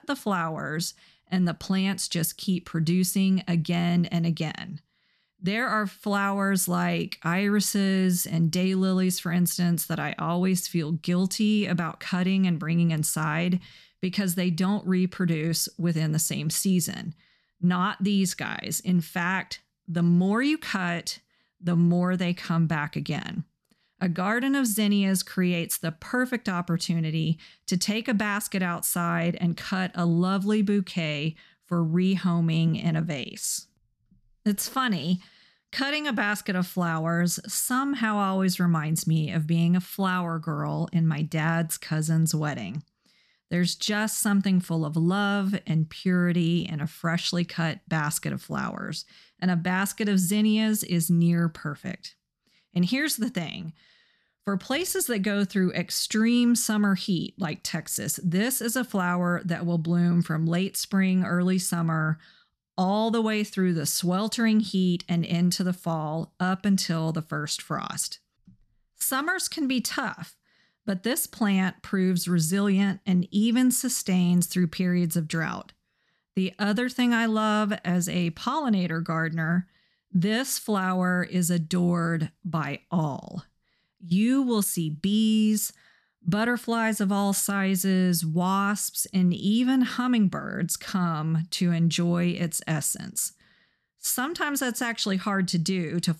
the flowers. And the plants just keep producing again and again. There are flowers like irises and daylilies, for instance, that I always feel guilty about cutting and bringing inside because they don't reproduce within the same season. Not these guys. In fact, the more you cut, the more they come back again. A garden of zinnias creates the perfect opportunity to take a basket outside and cut a lovely bouquet for rehoming in a vase. It's funny, cutting a basket of flowers somehow always reminds me of being a flower girl in my dad's cousin's wedding. There's just something full of love and purity in a freshly cut basket of flowers, and a basket of zinnias is near perfect. And here's the thing for places that go through extreme summer heat, like Texas, this is a flower that will bloom from late spring, early summer, all the way through the sweltering heat and into the fall up until the first frost. Summers can be tough, but this plant proves resilient and even sustains through periods of drought. The other thing I love as a pollinator gardener. This flower is adored by all. You will see bees, butterflies of all sizes, wasps, and even hummingbirds come to enjoy its essence. Sometimes that's actually hard to do to